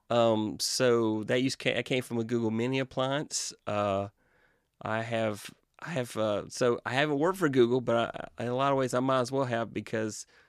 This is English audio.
um so that used to i came from a google mini appliance uh i have i have uh so i haven't worked for google but i in a lot of ways i might as well have because I,